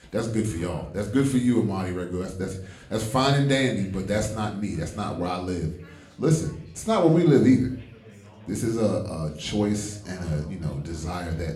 good for y'all. That's good for you, Amadi Regu. That's that's that's fine and dandy, but that's not me. That's not where I live. Listen, it's not where we live either. This is a, a choice and a you know desire